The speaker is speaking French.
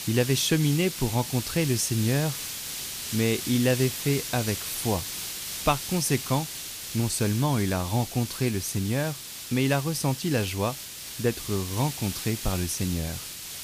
Il avait cheminé pour rencontrer le Seigneur, mais il l'avait fait avec foi. Par conséquent, non seulement il a rencontré le Seigneur, mais il a ressenti la joie d'être rencontrés par le Seigneur.